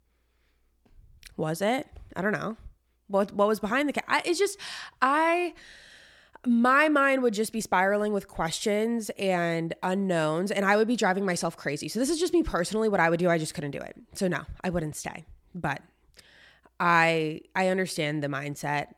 was it? I don't know. What, what was behind the cat it's just i my mind would just be spiraling with questions and unknowns and i would be driving myself crazy so this is just me personally what i would do i just couldn't do it so no i wouldn't stay but i i understand the mindset